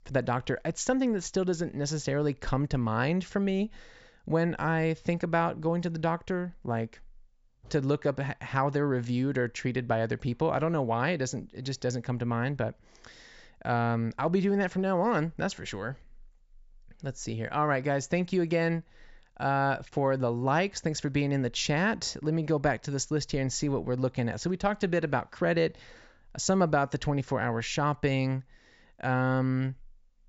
for that doctor. It's something that still doesn't necessarily come to mind for me when I think about going to the doctor, like to look up how they're reviewed or treated by other people. I don't know why it doesn't it just doesn't come to mind, but um, I'll be doing that from now on. That's for sure. Let's see here. All right, guys, thank you again uh, for the likes. Thanks for being in the chat. Let me go back to this list here and see what we're looking at. So we talked a bit about credit. Some about the 24 hour shopping. Um,